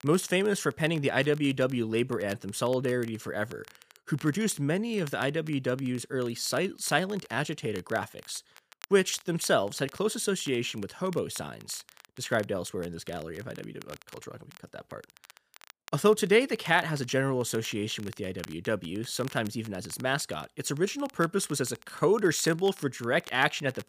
most famous for penning the iww labor anthem solidarity forever who produced many of the iww's early si- silent agitator graphics which themselves had close association with hobo signs described elsewhere in this gallery of iww culture i can cut that part Although today the cat has a general association with the IWW, sometimes even as its mascot, its original purpose was as a code or symbol for direct action at the